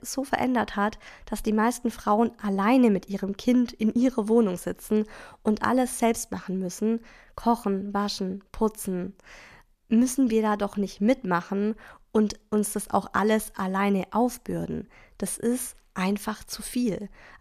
so verändert hat, dass die meisten Frauen alleine mit ihrem Kind in ihrer Wohnung sitzen und alles selbst machen müssen, kochen, waschen, putzen, müssen wir da doch nicht mitmachen und uns das auch alles alleine aufbürden. Das ist einfach zu viel.